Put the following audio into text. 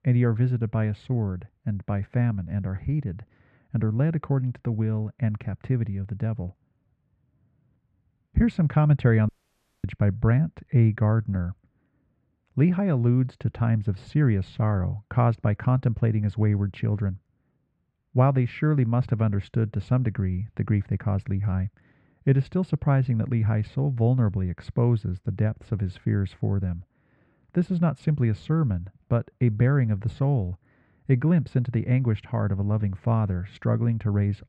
and ye are visited by a sword, and by famine, and are hated, and are led according to the will and captivity of the devil. Here's some commentary on passage by Brant A. Gardner. Lehi alludes to times of serious sorrow caused by contemplating his wayward children. While they surely must have understood to some degree the grief they caused Lehi, it is still surprising that Lehi so vulnerably exposes the depths of his fears for them. This is not simply a sermon, but a bearing of the soul, a glimpse into the anguished heart of a loving father struggling to raise